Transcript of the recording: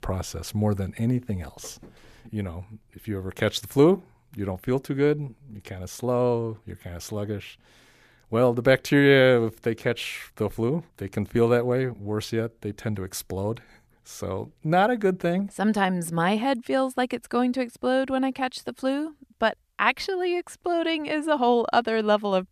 process more than anything else. You know, if you ever catch the flu, you don't feel too good. You're kind of slow. You're kind of sluggish. Well, the bacteria, if they catch the flu, they can feel that way. Worse yet, they tend to explode. So, not a good thing. Sometimes my head feels like it's going to explode when I catch the flu, but actually exploding is a whole other level of